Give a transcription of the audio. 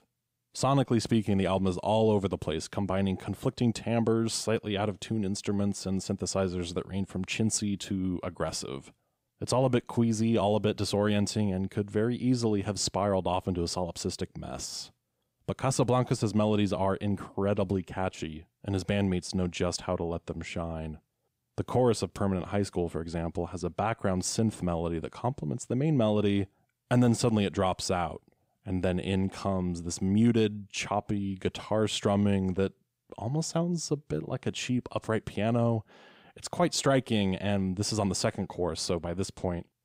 Sonically speaking, the album is all over the place, combining conflicting timbres, slightly out of tune instruments, and synthesizers that range from chintzy to aggressive. It's all a bit queasy, all a bit disorienting, and could very easily have spiraled off into a solipsistic mess. But Casablancas' melodies are incredibly catchy, and his bandmates know just how to let them shine. The chorus of Permanent High School, for example, has a background synth melody that complements the main melody, and then suddenly it drops out and then in comes this muted choppy guitar strumming that almost sounds a bit like a cheap upright piano it's quite striking and this is on the second chorus so by this point